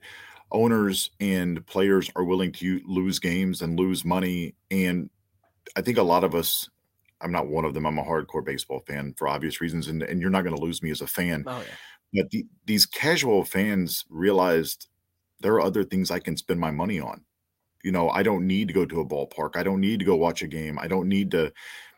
Owners and players are willing to lose games and lose money. And I think a lot of us, I'm not one of them, I'm a hardcore baseball fan for obvious reasons. And, and you're not going to lose me as a fan. Oh, yeah. But the, these casual fans realized there are other things I can spend my money on. You know, I don't need to go to a ballpark. I don't need to go watch a game. I don't need to